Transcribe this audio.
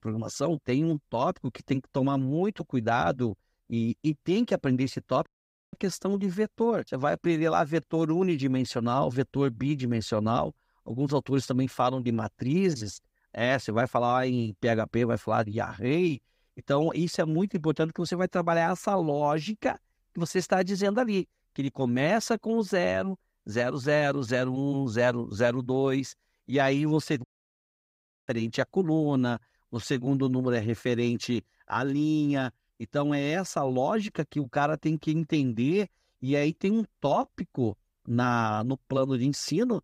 programação, tem um tópico que tem que tomar muito cuidado e, e tem que aprender esse tópico, a questão de vetor. Você vai aprender lá vetor unidimensional, vetor bidimensional, alguns autores também falam de matrizes, é, você vai falar em PHP, vai falar de array. Então isso é muito importante que você vai trabalhar essa lógica que você está dizendo ali que ele começa com o zero zero, zero zero um zero, zero dois. e aí você referente à coluna, o segundo número é referente à linha. Então é essa lógica que o cara tem que entender e aí tem um tópico na, no plano de ensino,